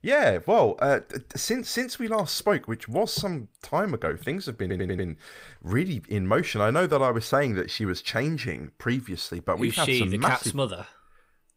yeah, well, uh, since since we last spoke, which was some time ago, things have been really in motion. I know that I was saying that she was changing previously, but Who's we've seen the massive... cat's mother.